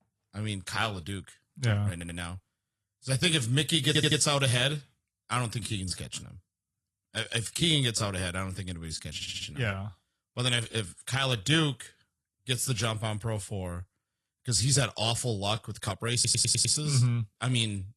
I mean Kyle Duke. Yeah right now. Because I think if Mickey gets out ahead, I don't think Keegan's catching him. If Keegan gets out ahead, I don't think anybody's catching him. Yeah. Up. Well then if if Kyle Duke Gets the jump on Pro Four because he's had awful luck with cup races. Mm-hmm. I mean,